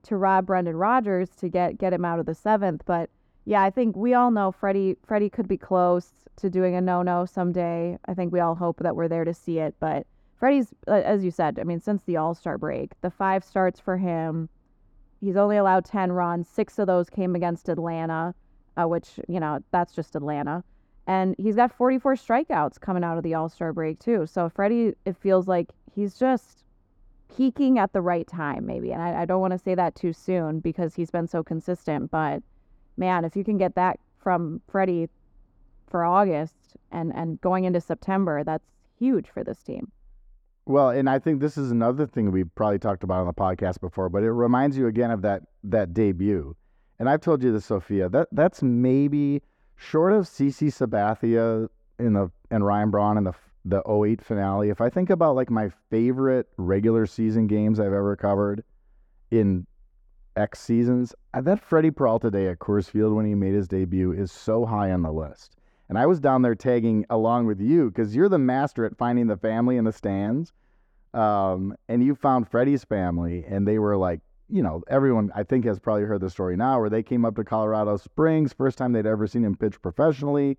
to rob Brendan Rodgers to get get him out of the seventh. But yeah, I think we all know Freddie. Freddie could be close to doing a no no someday. I think we all hope that we're there to see it. But Freddie's, as you said, I mean, since the All Star break, the five starts for him, he's only allowed ten runs. Six of those came against Atlanta, uh, which you know that's just Atlanta and he's got 44 strikeouts coming out of the all-star break too so freddie it feels like he's just peaking at the right time maybe and i, I don't want to say that too soon because he's been so consistent but man if you can get that from freddie for august and and going into september that's huge for this team well and i think this is another thing we've probably talked about on the podcast before but it reminds you again of that that debut and i've told you this sophia that that's maybe Short of C.C. Sabathia in the and Ryan Braun in the the 08 finale, if I think about like my favorite regular season games I've ever covered in X seasons, that Freddy Peralta day at Coors Field when he made his debut is so high on the list. And I was down there tagging along with you because you're the master at finding the family in the stands, um, and you found Freddy's family, and they were like. You know, everyone I think has probably heard the story now, where they came up to Colorado Springs, first time they'd ever seen him pitch professionally.